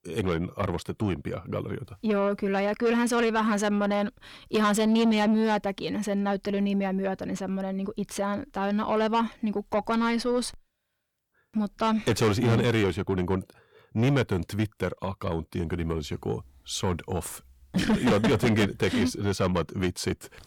Englannin arvostetuimpia gallerioita. Joo, kyllä. Ja kyllähän se oli vähän semmoinen ihan sen nimeä myötäkin, sen näyttelyn nimeä myötä, niin semmoinen niin kuin itseään täynnä oleva niin kuin kokonaisuus. Mutta, Et se olisi mm. ihan eri, jos joku niin kuin nimetön Twitter-akkauntti, jonka nimi olisi joku Sod Off, jotenkin tekisi ne samat vitsit